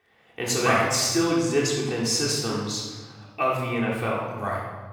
And so that right. could still exist within systems of the NFL right,